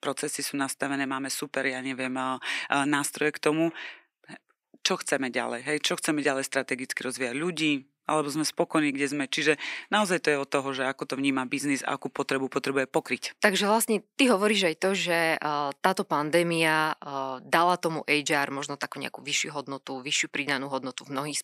procesy sú nastavené, máme super, ja neviem, a, a, nástroje k tomu, čo chceme ďalej? Hej? Čo chceme ďalej strategicky rozvíjať ľudí? alebo sme spokojní, kde sme. Čiže naozaj to je o toho, že ako to vníma biznis a akú potrebu potrebuje pokryť. Takže vlastne ty hovoríš aj to, že táto pandémia dala tomu HR možno takú nejakú vyššiu hodnotu, vyššiu pridanú hodnotu v mnohých